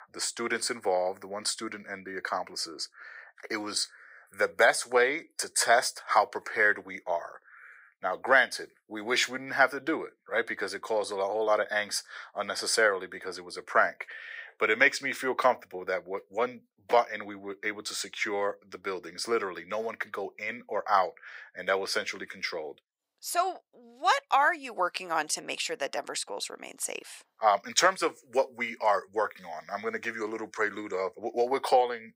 the students involved, the one student and the accomplices. It was the best way to test how prepared we are. Now granted, we wish we didn't have to do it, right? Because it caused a whole lot of angst unnecessarily because it was a prank but it makes me feel comfortable that what one button we were able to secure the buildings literally no one could go in or out and that was centrally controlled so what are you working on to make sure that denver schools remain safe um, in terms of what we are working on i'm going to give you a little prelude of what we're calling